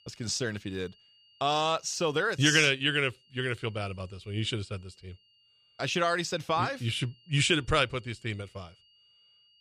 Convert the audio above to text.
was concerned if he did uh so there it's, you're gonna you're gonna you're gonna feel bad about this one. you should have said this team i should already said five you, you should you should probably put this team at five